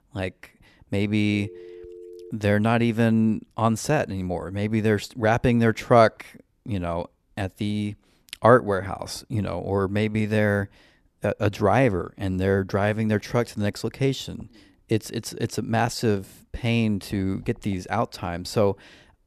Like maybe. They're not even on set anymore. Maybe they're wrapping their truck you know at the art warehouse, you know or maybe they're a driver and they're driving their truck to the next location. It's, it's, it's a massive pain to get these out times. So